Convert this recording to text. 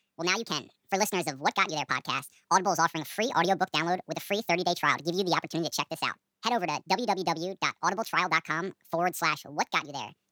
Well, now you can. For listeners of What Got You There podcast, Audible is offering a free audiobook download with a free 30 day trial to give you the opportunity to check this out. Head over to www.audibletrial.com forward slash what got you there